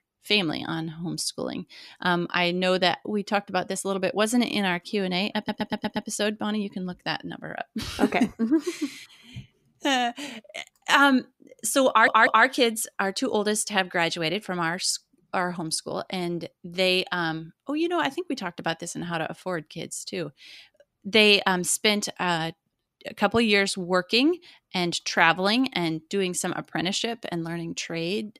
family on homeschooling. Um, I know that we talked about this a little bit. Wasn't it in our Q episode, Bonnie? You can look that number up. Okay. uh, um. So our kids, our two oldest, have graduated from our our homeschool, and they. Um, oh, you know, I think we talked about this and how to afford kids too. They um, spent a, a couple of years working and traveling and doing some apprenticeship and learning